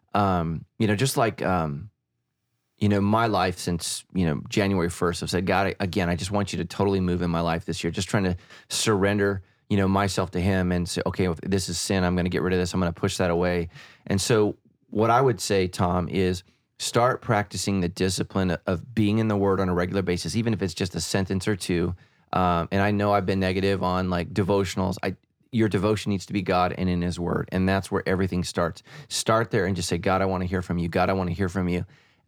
you know, just like, um, you know, my life since, you know, January 1st, I've said, God, again, I just want you to totally move in my life this year, just trying to surrender, you know, myself to Him and say, okay, well, this is sin. I'm going to get rid of this. I'm going to push that away. And so what I would say, Tom, is, Start practicing the discipline of being in the word on a regular basis, even if it's just a sentence or two. Um, and I know I've been negative on like devotionals. I, your devotion needs to be God and in his word. And that's where everything starts. Start there and just say, God, I want to hear from you. God, I want to hear from you.